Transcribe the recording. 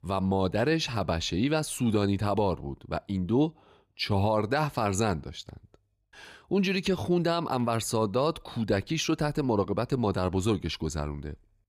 و مادرش حبشه‌ای و سودانی تبار بود و این دو چهارده فرزند داشتند. اونجوری که خوندم انور کودکیش رو تحت مراقبت مادر بزرگش گذرونده